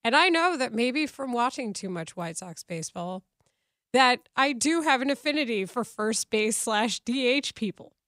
and I know that maybe from watching too much White Sox baseball that I do have an affinity for first base slash DH people.